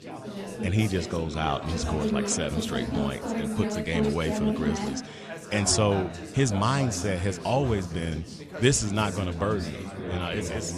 And he just goes out and he scores like seven straight points and puts the game away for the Grizzlies. And so his mindset has always been this is not going to burden me, you know. It's it's